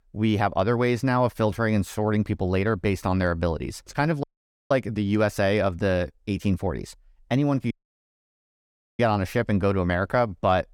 We have other ways now of filtering and sorting people later based on their abilities. It's kind of like the USA of the 1840s anyone could get on a ship and go to america but